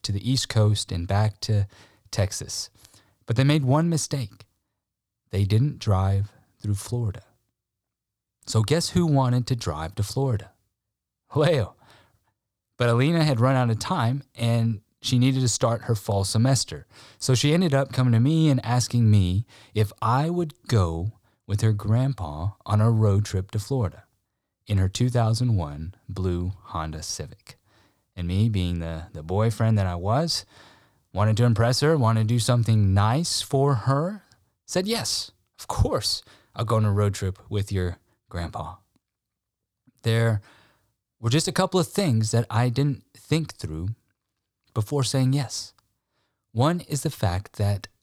to the East Coast and back to. Texas. But they made one mistake. They didn't drive through Florida. So guess who wanted to drive to Florida? Leo. Well, but Elena had run out of time and she needed to start her fall semester. So she ended up coming to me and asking me if I would go with her grandpa on a road trip to Florida in her 2001 blue Honda Civic. And me being the the boyfriend that I was, Wanted to impress her, wanted to do something nice for her, said yes, of course I'll go on a road trip with your grandpa. There were just a couple of things that I didn't think through before saying yes. One is the fact that